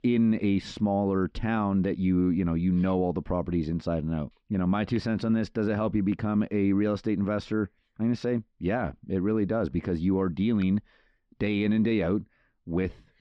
in a smaller town that you, you know, you know all the properties inside and out. You know, my two cents on this, does it help you become a real estate investor? I'm gonna say, yeah, it really does because you are dealing day in and day out. With